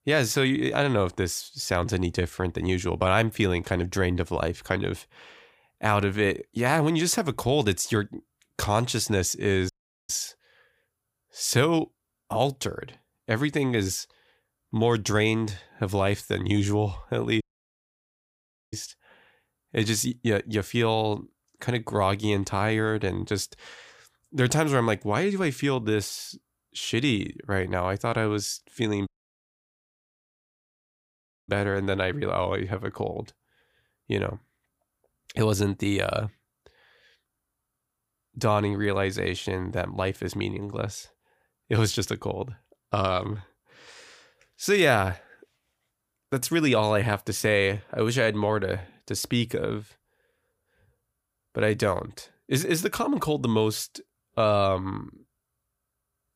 yeah, so you, I don't know if this sounds any different than usual, but I'm feeling kind of drained of life, kind of out of it. Yeah, when you just have a cold, it's your consciousness is so altered, everything is more drained of life than usual at least it just you, you feel kind of groggy and tired and just there are times where i'm like why do i feel this shitty right now i thought i was feeling better and then i realize oh i have a cold you know it wasn't the uh, dawning realization that life is meaningless it was just a cold um so yeah that's really all I have to say. I wish I had more to to speak of, but I don't. Is is the common cold the most um,